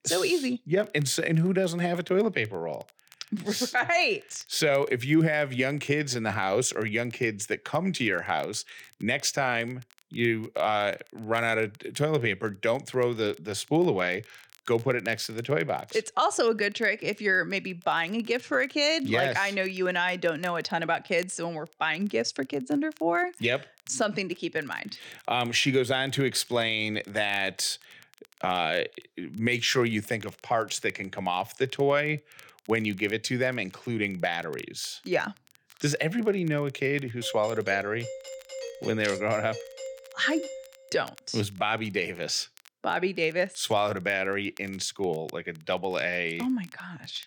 So easy. Yep, and so, and who doesn't have a toilet paper roll? Right. So, if you have young kids in the house or young kids that come to your house, next time you uh run out of toilet paper, don't throw the the spool away. Go put it next to the toy box. It's also a good trick if you're maybe buying a gift for a kid. Yes. Like I know you and I don't know a ton about kids, so when we're buying gifts for kids under 4. Yep something to keep in mind um, she goes on to explain that uh, make sure you think of parts that can come off the toy when you give it to them including batteries yeah does everybody know a kid who swallowed a battery when they were growing up i don't it was bobby davis bobby davis swallowed a battery in school like a double a oh my gosh